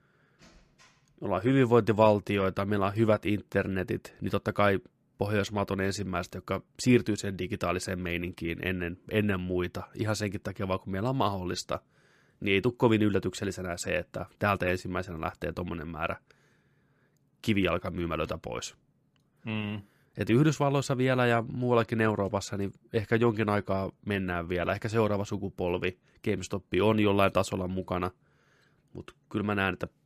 ollaan hyvinvointivaltioita, meillä on hyvät internetit, niin totta kai Pohjoismaat on ensimmäistä, joka siirtyy sen digitaaliseen meininkiin ennen, ennen, muita. Ihan senkin takia, vaikka meillä on mahdollista, niin ei tule kovin yllätyksellisenä se, että täältä ensimmäisenä lähtee tuommoinen määrä kivijalkamyymälöitä pois. Mm. Että Yhdysvalloissa vielä ja muuallakin Euroopassa, niin ehkä jonkin aikaa mennään vielä. Ehkä seuraava sukupolvi GameStop on jollain tasolla mukana. Mutta kyllä mä näen, että